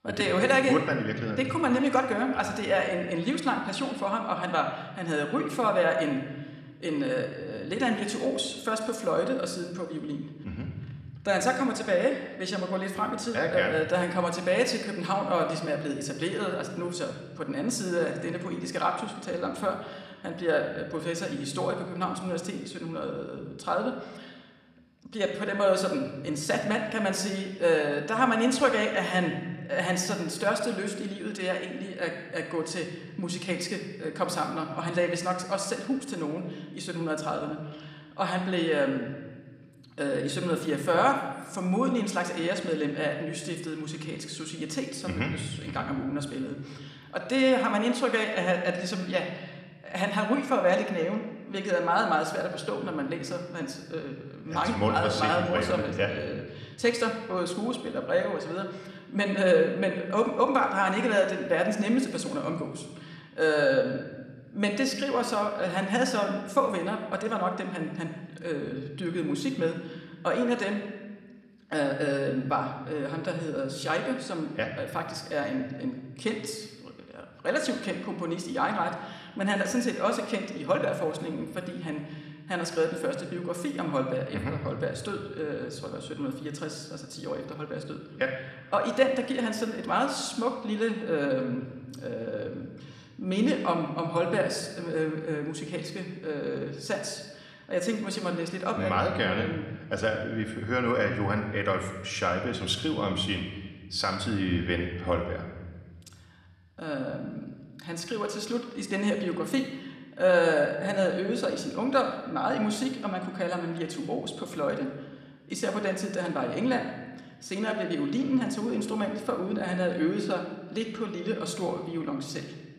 og Men det, det er jo heller ikke, man i virkeligheden? Det kunne man nemlig godt gøre. Ja. Altså, det er en, en livslang passion for ham, og han, var, han havde ryg for at være en, en, en, uh, lidt af en virtuos, først på fløjte og siden på violin. Mm-hmm. Da han så kommer tilbage, hvis jeg må gå lidt frem i tid, ja, uh, da han kommer tilbage til København og ligesom er blevet etableret, altså nu er vi så på den anden side af denne poetiske raptus, vi talte om før. Han bliver professor i historie på Københavns Universitet i 1730. Bliver på den måde sådan en sat mand, kan man sige. Der har man indtryk af, at, han, at hans sådan største lyst i livet, det er egentlig at, at gå til musikalske komsamler. Og han lagde vist nok også selv hus til nogen i 1730'erne. Og han blev øhm, øh, i 1744 formodentlig en slags æresmedlem af den nystiftede musikalske societet, som mm-hmm. en gang om ugen og spillede. Og det har man indtryk af, at, at ligesom, ja... Han har ry for at være lidt knæven, hvilket er meget, meget svært at forstå, når man læser hans, øh, hans mange, meget, meget morsomme ja. øh, tekster, både skuespil og breve osv. Men, øh, men åbenbart har han ikke været det, verdens nemmeste person at omgås. Øh, men det skriver så, at han havde så få venner, og det var nok dem, han, han øh, dyrkede musik med, og en af dem var ham, der hedder Scheibe, som ja. faktisk er en, en kendt, relativt kendt komponist i egen ret, men han er sådan set også kendt i Holbergforskningen, fordi han, han har skrevet den første biografi om Holberg efter mm-hmm. Holbergs død, det øh, var 1764, altså 10 år efter Holbergs død. Ja. Og i den, der giver han sådan et meget smukt lille... Øh, Øh, minde om, om Holbergs øh, øh, musikalske øh, sans. Og jeg tænkte, måske jeg læse lidt op. Men meget gerne. Øh, øh, altså, vi hører nu af Johan Adolf Scheibe, som skriver om sin samtidige ven Holberg. Øh, han skriver til slut i den her biografi. Øh, han havde øvet sig i sin ungdom meget i musik, og man kunne kalde ham en virtuos på fløjte. Især på den tid, da han var i England. Senere blev violinen hans hovedinstrument, ud for uden at han havde øvet sig lidt på lille og stor violon selv.